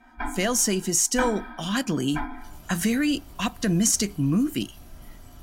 Failsafe is still, oddly, a very optimistic movie.